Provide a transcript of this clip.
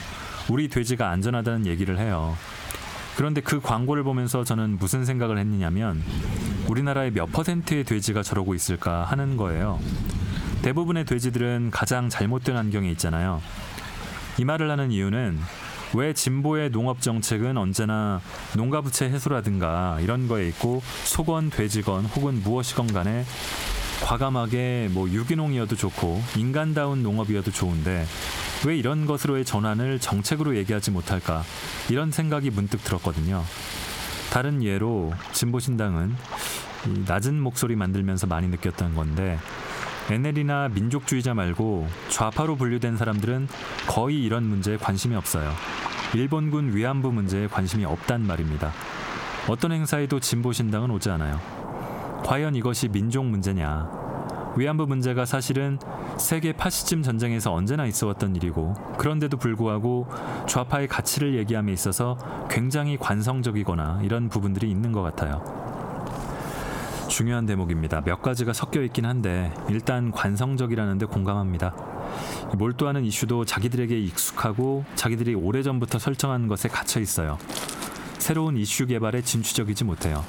우리 돼지가 안전하다는 얘기를 해요. 그런데 그 광고를 보면서 저는 무슨 생각을 했느냐면 우리나라의 몇 퍼센트의 돼지가 저러고 있을까 하는 거예요. 대부분의 돼지들은 가장 잘못된 환경에 있잖아요. 이 말을 하는 이유는 왜 진보의 농업정책은 언제나 농가부채 해소라든가 이런 거에 있고 소건 돼지건 혹은 무엇이건 간에 과감하게 뭐 유기농이어도 좋고 인간다운 농업이어도 좋은데 왜 이런 것으로의 전환을 정책으로 얘기하지 못할까? 이런 생각이 문득 들었거든요. 다른 예로 진보신당은 낮은 목소리 만들면서 많이 느꼈던 건데, NL이나 민족주의자 말고 좌파로 분류된 사람들은 거의 이런 문제에 관심이 없어요. 일본군 위안부 문제에 관심이 없단 말입니다. 어떤 행사에도 진보신당은 오지 않아요. 과연 이것이 민족 문제냐? 위안부 문제가 사실은 세계 파시즘 전쟁에서 언제나 있어왔던 일이고, 그런데도 불구하고 좌파의 가치를 얘기함에 있어서 굉장히 관성적이거나 이런 부분들이 있는 것 같아요. 중요한 대목입니다. 몇 가지가 섞여 있긴 한데, 일단 관성적이라는 데 공감합니다. 몰두하는 이슈도 자기들에게 익숙하고 자기들이 오래전부터 설정한 것에 갇혀 있어요. 새로운 이슈 개발에 진취적이지 못해요.